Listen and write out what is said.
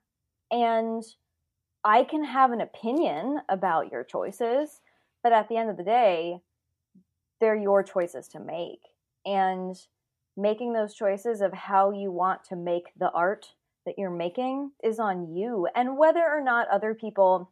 And I can have an opinion about your choices, but at the end of the day, they're your choices to make. And making those choices of how you want to make the art that you're making is on you. And whether or not other people